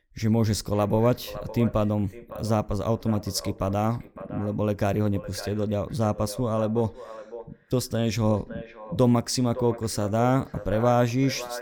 že môže skolabovať a tým pádom zápas automaticky padá, lebo lekári ho nepustia do zápasu, alebo dostaneš ho do maxima, koľko sa dá a prevážiš s